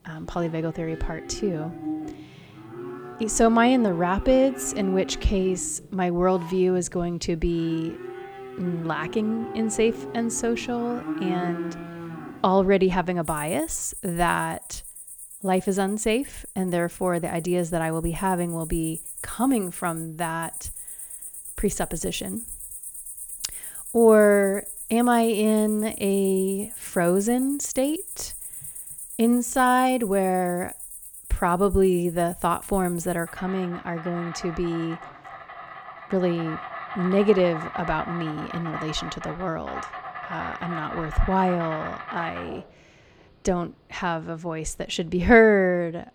polyvagal theory, part two. So, am I in the rapids? In which case, my worldview is going to be lacking in safe and social, and already having a bias that life is unsafe, and therefore the ideas that I will be having will be coming from that presupposition. Or, Am I in a frozen state inside where probably the thought forms that are coming are going to be really negative about me in relation to the world? Uh, I'm not worthwhile. I don't have a voice that should be heard.